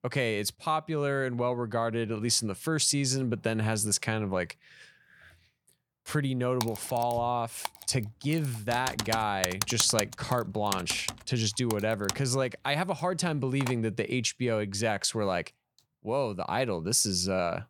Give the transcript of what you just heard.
okay it's popular and well regarded at least in the first season but then has this kind of like pretty notable fall off to give that guy just like carte blanche to just do whatever because like i have a hard time believing that the hbo execs were like whoa the idol this is uh